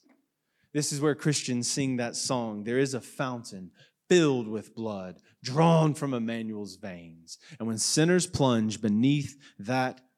This is where Christians sing that song. There is a fountain filled with blood drawn from Emmanuel's veins. And when sinners plunge beneath that